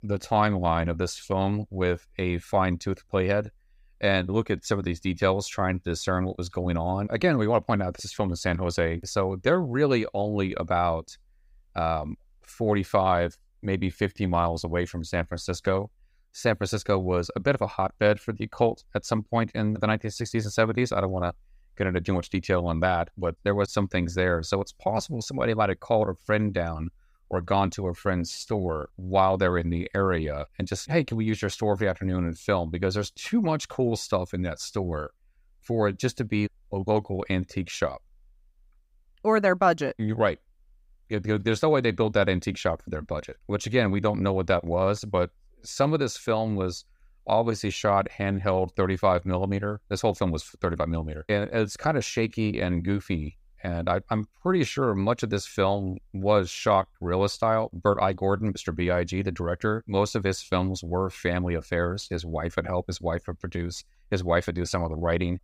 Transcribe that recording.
the timeline of this film with a fine toothed playhead and look at some of these details, trying to discern what was going on. Again, we want to point out this is filmed in San Jose. So they're really only about um, 45, maybe 50 miles away from San Francisco. San Francisco was a bit of a hotbed for the occult at some point in the 1960s and 70s. I don't want to get into too much detail on that, but there was some things there. So it's possible somebody might have called a friend down or gone to a friend's store while they're in the area and just, hey, can we use your store for the afternoon and film? Because there's too much cool stuff in that store for it just to be a local antique shop. Or their budget. You're right. There's no way they built that antique shop for their budget, which again we don't know what that was, but. Some of this film was obviously shot handheld, thirty-five millimeter. This whole film was thirty-five millimeter, and it's kind of shaky and goofy. And I, I'm pretty sure much of this film was shot style. Bert I. Gordon, Mister Big, the director, most of his films were family affairs. His wife would help. His wife would produce. His wife would do some of the writing.